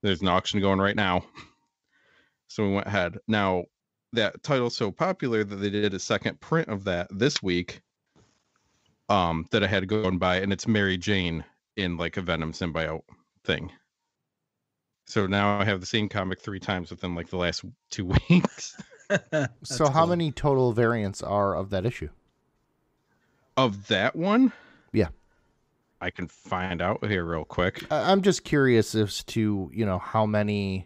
There's an auction going right now. So we went ahead. Now that title's so popular that they did a second print of that this week. Um that I had to go and buy, and it's Mary Jane in like a Venom Symbiote thing. So now I have the same comic three times within like the last two weeks. so, how cool. many total variants are of that issue? Of that one? Yeah. I can find out here real quick. I'm just curious as to, you know, how many